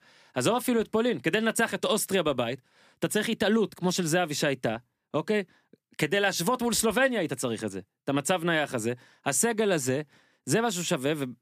עזוב אפילו את פולין כדי לנצח את אוסטריה בב אוקיי okay. כדי להשוות מול סלובניה היית צריך את זה את המצב נייח הזה הסגל הזה זה משהו שווה ו-